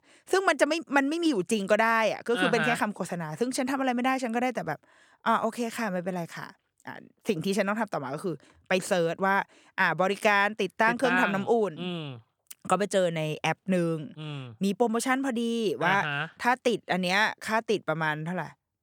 ึ่งมันจะไม่มันไม่มีอยู่จริงก็ได้อะก็คือเป็นแค่คําโฆษณาซึ่งฉันทําอะไรไม่ได้ฉันก็ได้แต่แบบอ่อโอเคค่ะไม่เป็นไรค่ะอ่าสิ่งที่ฉันต้องทำต่อมาก็คือไปเซิร์ชว่าอ่าบริการติดตั้งเครื่องทาน้ําอุ่นก็ไปเจอในแอปหนึ to uh, maka- ่งมีโปรโมชั่นพอดีว่าถ้าติดอันนี้ค่าติดประมาณเท่าไหร